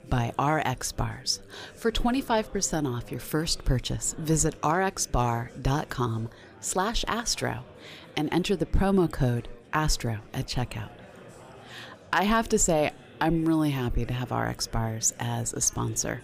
by rx bars for 25 percent off your first purchase visit rxbar.com slash astro and enter the promo code astro at checkout I have to say i'm really happy to have rx bars as a sponsor